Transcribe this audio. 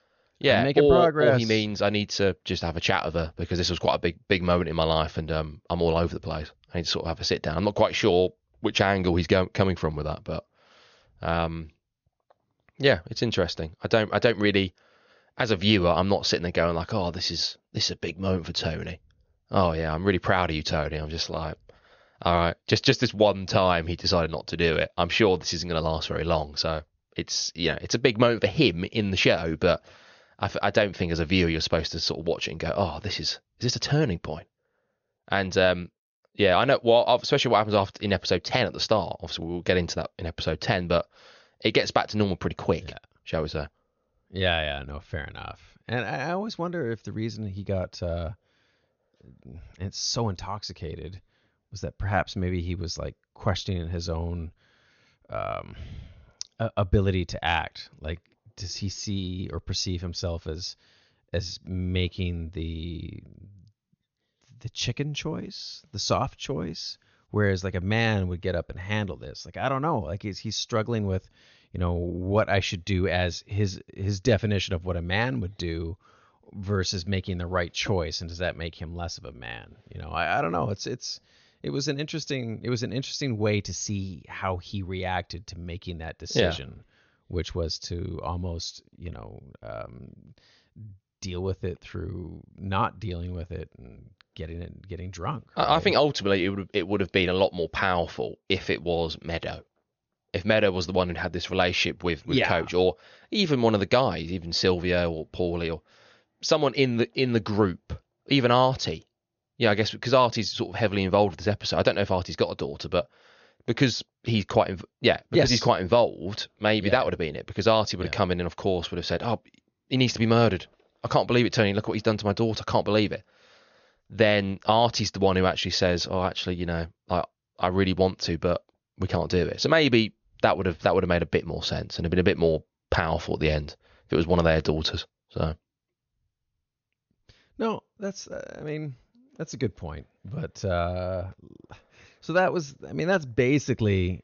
Yeah, or, he means I need to just have a chat with her because this was quite a big big moment in my life and um I'm all over the place. I need to sort of have a sit down. I'm not quite sure which angle he's going coming from with that, but um. Yeah, it's interesting. I don't, I don't really. As a viewer, I'm not sitting there going like, "Oh, this is this is a big moment for Tony." Oh yeah, I'm really proud of you, Tony. I'm just like, "All right, just just this one time he decided not to do it. I'm sure this isn't going to last very long." So it's yeah, you know, it's a big moment for him in the show, but I, f- I don't think as a viewer you're supposed to sort of watch it and go, "Oh, this is is this a turning point?" And um, yeah, I know what especially what happens after in episode ten at the start. Obviously, we'll get into that in episode ten, but. It gets back to normal pretty quick, shall we say? Yeah, yeah. No, fair enough. And I always wonder if the reason he got uh, and it's so intoxicated was that perhaps maybe he was like questioning his own um, ability to act. Like, does he see or perceive himself as as making the the chicken choice, the soft choice? whereas like a man would get up and handle this like i don't know like he's, he's struggling with you know what i should do as his his definition of what a man would do versus making the right choice and does that make him less of a man you know i, I don't know it's it's it was an interesting it was an interesting way to see how he reacted to making that decision yeah. which was to almost you know um, Deal with it through not dealing with it and getting it getting drunk. Right? I think ultimately it would it would have been a lot more powerful if it was Meadow, if Meadow was the one who had this relationship with the yeah. coach, or even one of the guys, even Sylvia or Paulie or someone in the in the group, even Artie. Yeah, I guess because Artie's sort of heavily involved with this episode. I don't know if Artie's got a daughter, but because he's quite inv- yeah because yes. he's quite involved, maybe yeah. that would have been it. Because Artie would have yeah. come in and of course would have said, oh, he needs to be murdered. I can't believe it, Tony. Look what he's done to my daughter. I can't believe it. Then Artie's the one who actually says, "Oh, actually, you know, I I really want to, but we can't do it." So maybe that would have that would have made a bit more sense and have been a bit more powerful at the end if it was one of their daughters. So, no, that's uh, I mean that's a good point. But uh, so that was I mean that's basically